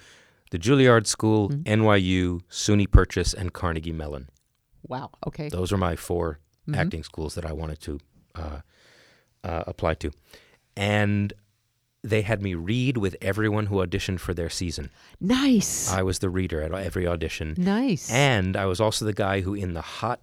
the Juilliard School, mm-hmm. NYU, SUNY Purchase, and Carnegie Mellon. Wow, okay, those are my four mm-hmm. acting schools that I wanted to uh, uh, apply to. And they had me read with everyone who auditioned for their season. Nice. I was the reader at every audition. Nice. And I was also the guy who in the hot,